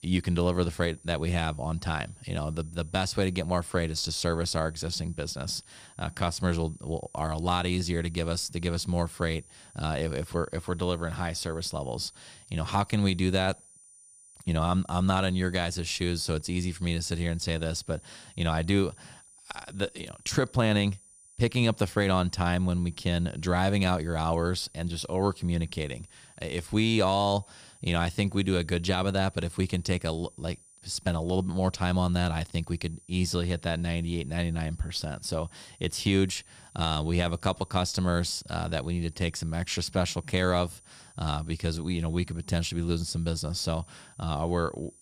You can deliver the freight that we have on time. You know, the the best way to get more freight is to service our existing business. Uh, customers will, will, are a lot easier to give us to give us more freight uh, if, if we're if we're delivering high service levels. You know, how can we do that? You know, I'm I'm not in your guys' shoes, so it's easy for me to sit here and say this, but you know, I do the you know trip planning picking up the freight on time when we can driving out your hours and just over communicating if we all you know i think we do a good job of that but if we can take a like spend a little bit more time on that i think we could easily hit that 98 99% so it's huge uh, we have a couple customers uh, that we need to take some extra special care of uh, because we you know we could potentially be losing some business so uh, we're,